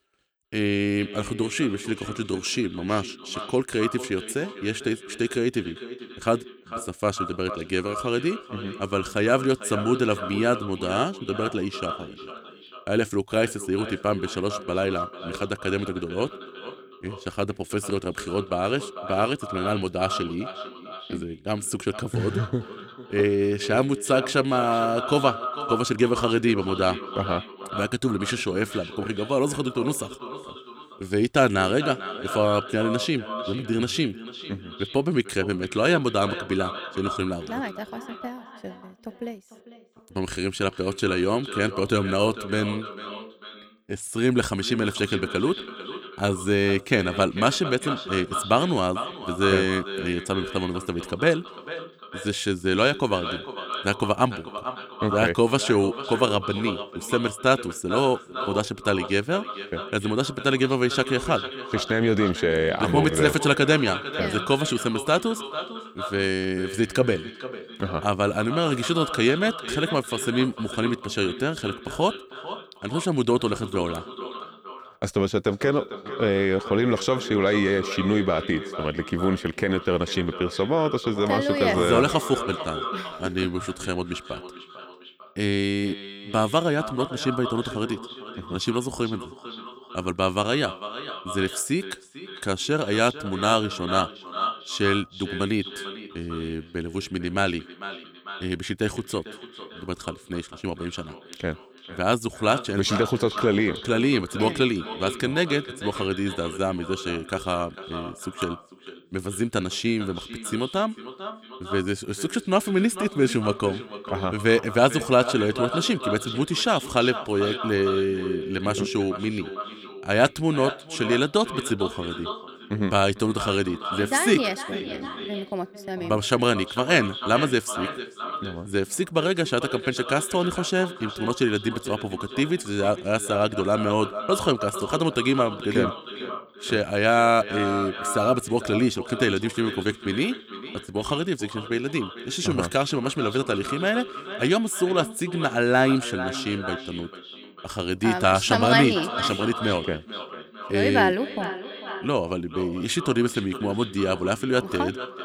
אנחנו דורשים יש לי לקוחות שדורשים ממש שכל קריאיטיב שיוצא יש שתי, שתי קריאיטיבים אחד בשפה שמדברת לגבר החרדי mm-hmm. אבל חייב להיות צמוד אליו מיד מודעה שמדברת לאישה החרדית. אלף לוקרייסס העירו אותי פעם בשלוש בלילה מאחד האקדמיות הגדולות. יש אה? הפרופסוריות הבכירות בארץ התמוננה על מודעה שלי. זה גם סוג של כבוד שהיה אה, מוצג שם כובע כובע של גבר חרדי במודעה. והיה כתוב למי ששואף לה במקום הכי גבוה לא זוכר את הנוסח. והיא טענה, רגע, איפה הפנייה לנשים? זה מדיר נשים. Mm-hmm. ופה במקרה באמת לא היה מודעה מקבילה שהיינו יכולים לערוץ. למה? הייתה יכולה לשים פאה של טופ uh, פלייס. במחירים של הפאות של היום, כן, פאות היום נעות בין 20 ל-50 אלף שקל בקלות, אז uh, כן, אבל מה שבעצם uh, הסברנו אז, וזה yeah. uh, יצא במכתב האוניברסיטה והתקבל, זה שזה לא היה כובע רגיל, זה היה כובע אמבורג. Okay. זה היה כובע שהוא כובע רבני, שהוא סמל סטטוס, זה לא מודע שבאתה לי גבר, okay. אלא זה מודע שבאתה לי גבר ואישה כאחד. ששניהם יודעים ש... זה כמו מצלפת זה... של אקדמיה, okay. זה כובע שהוא סמל סטטוס, ו... וזה התקבל. Uh-huh. אבל אני אומר, הרגישות הזאת קיימת, חלק מהמפרסמים מוכנים להתפשר יותר, חלק פחות, אני חושב שהמודעות הולכת ועולה. אז זאת אומרת שאתם כן אה, יכולים לחשוב שאולי יהיה שינוי בעתיד, זאת אומרת לכיוון של כן יותר נשים בפרסומות, או שזה משהו yeah. כזה... זה הולך הפוך בינתיים. אני ברשותכם Uh, בעבר היה תמונות נשים בעיתונות החרדית, mm-hmm. אנשים לא זוכרים את זה, אבל בעבר היה. זה הפסיק כאשר היה התמונה הראשונה של דוגמנית uh, בלבוש מינימלי uh, בשלטי חוצות, אני מדבר איתך לפני 30-40 שנה. כן. ואז הוחלט ש... בשלטי חוצות כלליים. כלליים, הציבור כן. הכללי. ואז כנגד, הציבור החרדי הזדעזע מזה שככה uh, סוג של מבזים את הנשים ומחפיצים אותם. וזה סוג של תנועה פמיניסטית באיזשהו מקום. ואז הוחלט שלא יהיה תמונות נשים, כי בעצם דמות אישה הפכה למשהו שהוא מיני. היה תמונות של ילדות בציבור חרדי, בעיתונות החרדית. זה הפסיק. עדיין יש במקומות מסוימים. בשמרני, כבר אין. למה זה הפסיק? זה הפסיק ברגע שהיה את הקמפיין של קסטרו, אני חושב, עם תמונות של ילדים בצורה פרובוקטיבית, וזו הייתה סערה גדולה מאוד, לא זוכר עם קסטרו, אחד המותגים הגדולים, שהיה סערה בציבור הכללי שלוקחים את הילדים שלי מקובייקט מיני. הציבור החרדי יפסיק להשתמש בילדים. יש איזשהו Aha. מחקר שממש מלווה את התהליכים האלה. היום אסור להציג נעליים של נשים בעיתונות החרדית ה- השמרנית, השמרנית מאוד. כן. שלא אה, יבהלו פה. לא, אבל יש עיתונים מסוימים כמו המודיע, ואולי אפילו יתד,